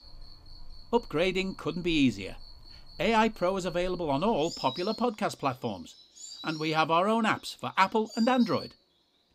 Upgrading couldn't be easier. AI Pro is available on all popular podcast platforms, and we have our own apps for Apple and Android.